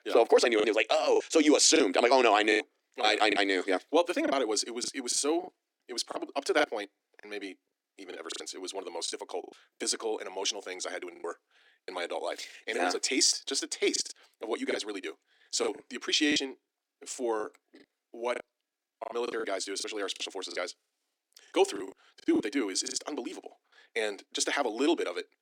yeah. So of course I knew it. And it was like, oh, so you assumed? I'm like, oh no, I knew. Oh, yeah. I, I I knew. Yeah. Well, the thing about it was, it was it was so. It was probably up to that point, and maybe even ever since it was one of the most difficult physical and emotional things i had to endure in my adult life and yeah. it was a taste just a taste of what you guys really do so okay. the appreciation for what our military guys do especially our special forces guys go through to do what they do is it's just unbelievable and just to have a little bit of it